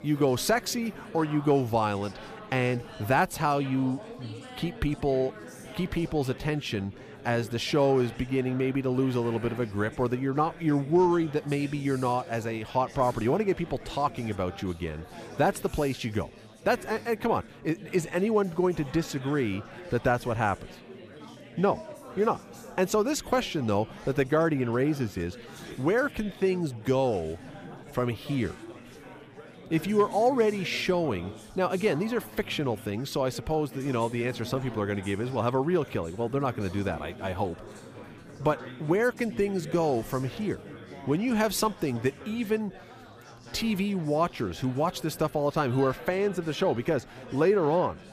you go sexy or you go violent and that's how you keep people keep people's attention as the show is beginning maybe to lose a little bit of a grip or that you're not you're worried that maybe you're not as a hot property you want to get people talking about you again that's the place you go that's uh, uh, come on is, is anyone going to disagree that that's what happens no, you're not. And so, this question, though, that the Guardian raises is where can things go from here? If you are already showing, now, again, these are fictional things. So, I suppose that, you know, the answer some people are going to give is we'll have a real killing. Well, they're not going to do that, I, I hope. But where can things go from here? When you have something that even TV watchers who watch this stuff all the time, who are fans of the show, because later on